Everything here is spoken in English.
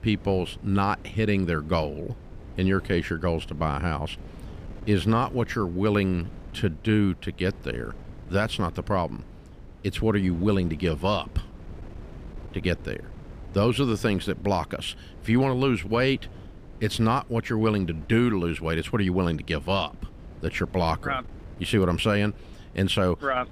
people's not hitting their goal, in your case, your goal is to buy a house, is not what you're willing to do to get there. That's not the problem. It's what are you willing to give up to get there. Those are the things that block us. If you want to lose weight, it's not what you're willing to do to lose weight, it's what are you willing to give up that's your blocker. Uh- you see what I'm saying, and so right.